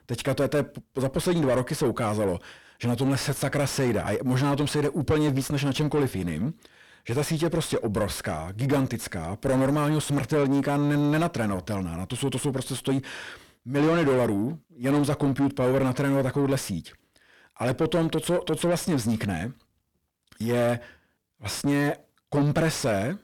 To je té, za poslední dva roky se ukázalo, že na tomhle set sejde. A možná na tom sejde úplně víc, než na čemkoliv jiným že ta sítě je prostě obrovská, gigantická, pro normálního smrtelníka nenatrenovatelná. Na to jsou, to jsou prostě stojí miliony dolarů, jenom za compute power natrénovat takovouhle síť. Ale potom to co, to, co, vlastně vznikne, je vlastně komprese